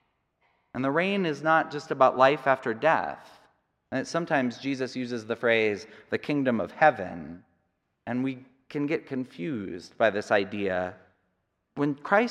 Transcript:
And the rain is not just about life after death. And sometimes Jesus uses the phrase, the kingdom of heaven. And we can get confused by this idea. When